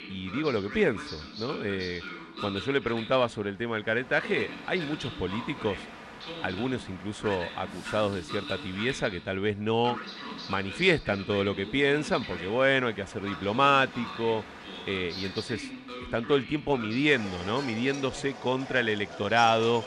Y digo lo que pienso, ¿no? Eh, cuando yo le preguntaba sobre el tema del caretaje, hay muchos políticos, algunos incluso acusados de cierta tibieza, que tal vez no manifiestan todo lo que piensan, porque, bueno, hay que hacer diplomático, eh, y entonces están todo el tiempo midiendo, ¿no? Midiéndose contra el electorado,